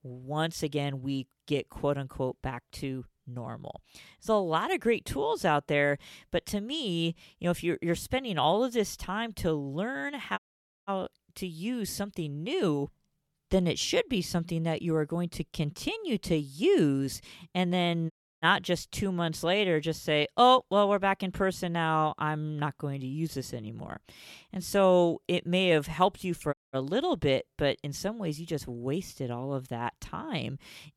Once again, we get quote unquote back to. Normal. There's so a lot of great tools out there, but to me, you know, if you're, you're spending all of this time to learn how to use something new then it should be something that you are going to continue to use and then not just two months later just say oh well we're back in person now i'm not going to use this anymore and so it may have helped you for a little bit but in some ways you just wasted all of that time